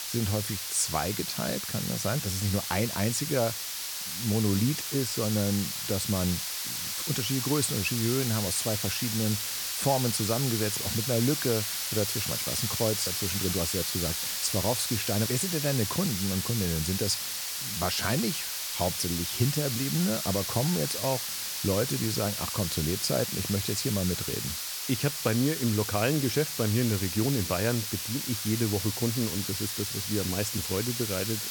sie sind häufig zweigeteilt, kann das sein? Dass es nicht nur ein einziger Monolith ist, sondern dass man unterschiedliche Größen, unterschiedliche Höhen haben aus zwei verschiedenen Formen zusammengesetzt, auch mit einer Lücke dazwischen. Manchmal ist ein Kreuz dazwischen drin, du hast selbst gesagt, Swarovski-Steine. Wer sind denn deine Kunden und Kundinnen? Sind das wahrscheinlich hauptsächlich hinterbliebene, aber kommen jetzt auch Leute, die sagen, ach komm zu Lebzeiten, ich möchte jetzt hier mal mitreden. Ich habe bei mir im lokalen Geschäft bei mir in der Region in Bayern bediene ich jede Woche Kunden und das ist das, was mir am meisten Freude bereitet,